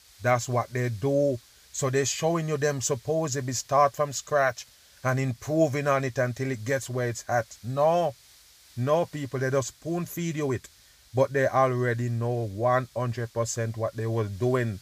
what they do. So they are showing you them supposedly start from scratch and improving on it until it gets where it's at. No, no people. They just spoon feed you it, but they already know one hundred percent what they was doing